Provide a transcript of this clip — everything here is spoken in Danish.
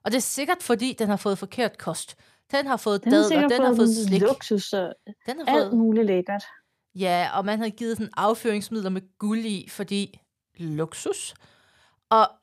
Og det er sikkert, fordi den har fået forkert kost. Den har fået dad, og den, fået den har fået slik. luksus så den har alt fået... muligt lækkert. Ja, og man havde givet den afføringsmidler med guld i, fordi luksus. Og